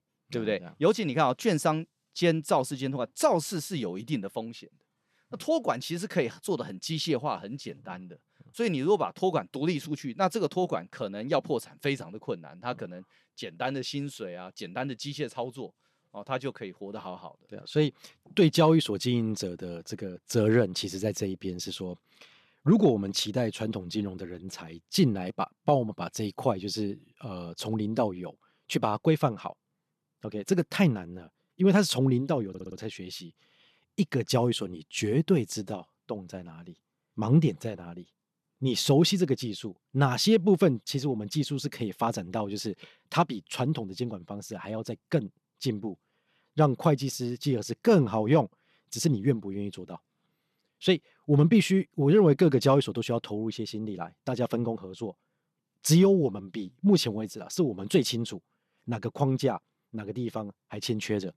，对不对？嗯嗯嗯、尤其你看啊、哦，券商兼造势兼托管，造势是有一定的风险的。托管其实可以做的很机械化、很简单的，所以你如果把托管独立出去，那这个托管可能要破产，非常的困难。他可能简单的薪水啊、简单的机械操作哦，他就可以活得好好的。对啊，所以对交易所经营者的这个责任，其实，在这一边是说，如果我们期待传统金融的人才进来把帮我们把这一块，就是呃从零到有去把它规范好，OK，这个太难了，因为他是从零到有在学习。一个交易所，你绝对知道洞在哪里，盲点在哪里。你熟悉这个技术，哪些部分其实我们技术是可以发展到，就是它比传统的监管方式还要再更进步，让会计师、稽而是更好用。只是你愿不愿意做到？所以我们必须，我认为各个交易所都需要投入一些心力来，大家分工合作。只有我们比目前为止啊，是我们最清楚哪个框架、哪个地方还欠缺